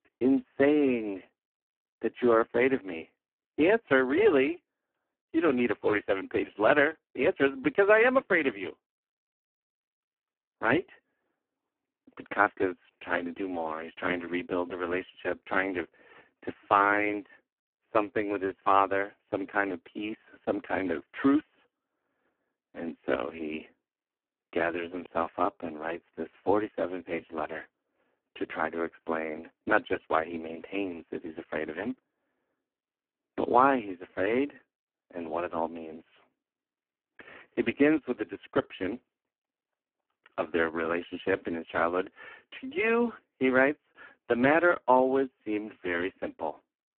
in saying that you are afraid of me? The answer really. You don't need a 47-page letter. The answer is because I am afraid of you. Right? But Kafka's trying to do more. He's trying to rebuild the relationship, trying to to find something with his father, some kind of peace, some kind of truce. And so he gathers himself up and writes this 47-page letter to try to explain not just why he maintains that he's afraid of him, but why he's afraid. And what it all means. He begins with a description of their relationship in his childhood. To you, he writes, the matter always seemed very simple,